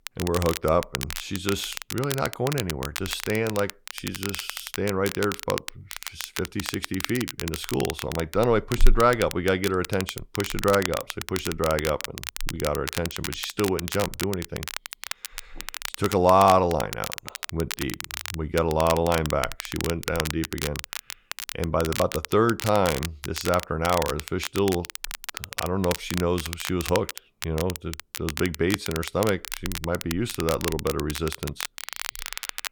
And we're hooked up, and she's just really not going anywhere. Just staying like she's just staying right there about 50, 60 feet in the school. So I'm like, know I push the drag up. We got to get her attention. Push the drag up. So I pushed the drag up, and we got her attention, but she still wouldn't jump, do anything. She took a lot of line out, went deep. We got a lot of line back. She went down deep again. And by the, about the third time, this is after an hour, the fish still, I don't know if she knows if she was hooked, you know. To, those big baits in her stomach, she might be used to that little bit of resistance.